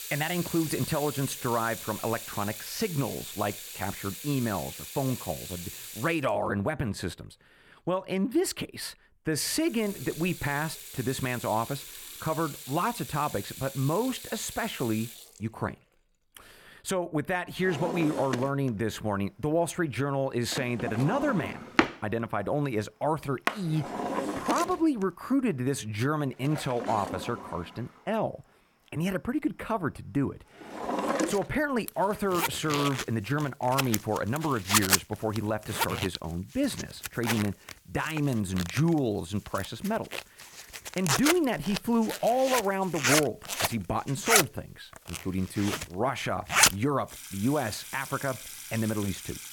And that includes intelligence derived from electronic signals, like captured emails or phone calls, or radar and weapon systems. Well, in this case, the SIGINT that we passed to this man's office covered lots of topics, but most especially Ukraine. So, with that, here's what we are learning this morning. The Wall Street Journal is saying that another man, identified only as Arthur E., probably recruited this German intel officer, Karsten L., and he had a pretty good cover to do it. So, apparently, Arthur served in the German army for a number of years before he left to start his own business, trading in diamonds and jewels and precious metals. And doing that, he flew all around the world as he bought and sold things, including to Russia, Europe, the US, Africa, and the Middle East, too.